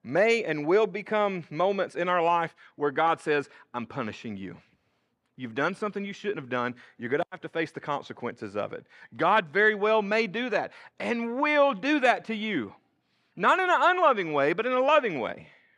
may and will become moments in our life where God says, "I'm punishing you." You've done something you shouldn't have done. you're going to have to face the consequences of it. God very well may do that, and will' do that to you, not in an unloving way, but in a loving way.